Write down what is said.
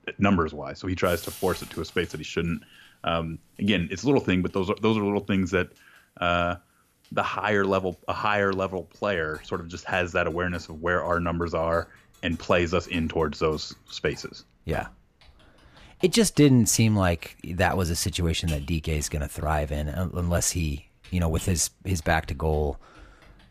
numbers wise, so he tries to force it to a space that he shouldn't. Um, again, it's a little thing, but those are those are little things that uh, the higher level a higher level player sort of just has that awareness of where our numbers are and plays us in towards those spaces. yeah. it just didn't seem like that was a situation that DK is gonna thrive in unless he you know with his his back to goal